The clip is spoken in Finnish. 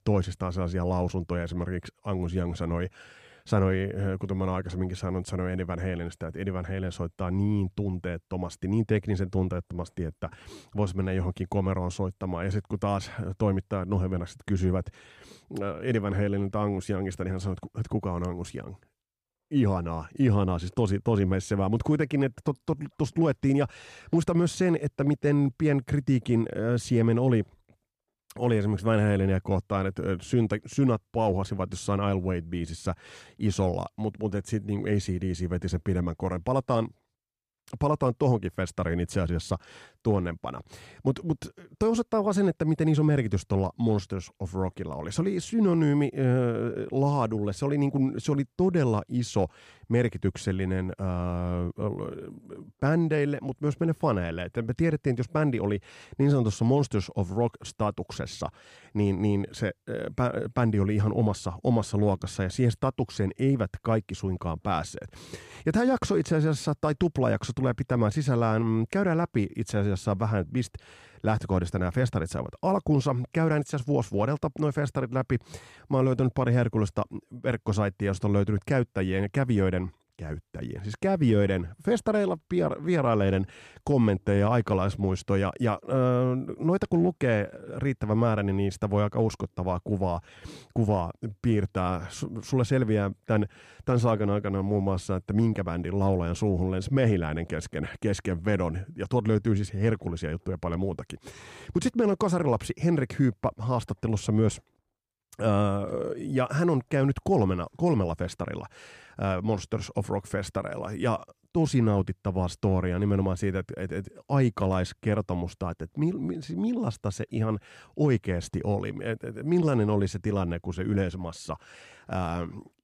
toisistaan sellaisia lausuntoja. Esimerkiksi Angus Young sanoi, sanoi, kuten mä olen aikaisemminkin sanonut, sanoi Edi Van Halenistä, että Edi Van Halen soittaa niin tunteettomasti, niin teknisen tunteettomasti, että voisi mennä johonkin komeroon soittamaan. Ja sitten kun taas toimittaa nohevenakset kysyvät Edi Van Halen, Angus Youngista, niin hän sanoi, että kuka on Angus Jang. Ihanaa, ihanaa, siis tosi, tosi mutta kuitenkin, että tuosta to, to, luettiin ja muista myös sen, että miten pien kritiikin äh, siemen oli oli esimerkiksi vähän häiliniä kohtaan, että syntä, synät pauhasivat jossain I'll Wait biisissä isolla, mutta, mutta sitten niin ACDC veti sen pidemmän koren palataan. Palataan tuohonkin festariin itse asiassa tuonnempana. Mutta mut toi osoittaa sen, että miten iso merkitys tuolla Monsters of Rockilla oli. Se oli synonyymi äh, laadulle. Se oli, niinku, se oli todella iso merkityksellinen äh, bändeille, mutta myös meidän faneille. Et me tiedettiin, että jos bändi oli niin sanotussa Monsters of Rock-statuksessa, niin, niin se äh, bändi oli ihan omassa, omassa luokassa. Ja siihen statukseen eivät kaikki suinkaan päässeet. Ja tämä jakso itse asiassa, tai tuplajakso, tulee pitämään sisällään. Käydään läpi itse asiassa vähän, mistä lähtökohdista nämä festarit saavat alkunsa. Käydään itse asiassa vuosi vuodelta noin festarit läpi. Mä oon löytänyt pari herkullista verkkosaittia, josta on löytynyt käyttäjien ja kävijöiden käyttäjien, siis kävijöiden, festareilla vieraileiden kommentteja ja aikalaismuistoja. Ja noita kun lukee riittävä määrä, niin niistä voi aika uskottavaa kuvaa, kuvaa piirtää. Sulle selviää tämän, tämän, saakan aikana muun muassa, että minkä bändin laulajan suuhun lensi mehiläinen kesken, kesken vedon. Ja tuot löytyy siis herkullisia juttuja paljon muutakin. Mutta sitten meillä on kasarilapsi Henrik Hyyppä haastattelussa myös. Ja hän on käynyt kolmena, kolmella festarilla. Monsters of Rock Festareilla. Ja tosi nautittavaa storiaa nimenomaan siitä että, että, että aikalaiskertomusta, että, että mi, millaista se ihan oikeasti oli, Ett, että millainen oli se tilanne, kun se yleisömassa